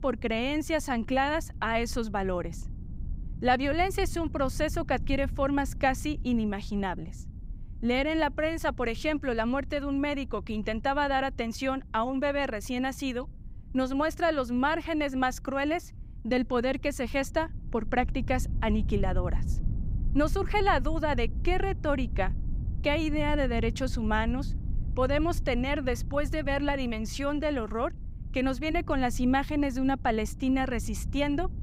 por creencias ancladas a esos valores. La violencia es un proceso que adquiere formas casi inimaginables. Leer en la prensa, por ejemplo, la muerte de un médico que intentaba dar atención a un bebé recién nacido, nos muestra los márgenes más crueles, del poder que se gesta por prácticas aniquiladoras. Nos surge la duda de qué retórica, qué idea de derechos humanos podemos tener después de ver la dimensión del horror que nos viene con las imágenes de una Palestina resistiendo